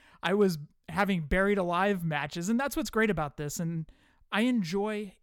I was having buried alive matches and that's what's great about this and I enjoy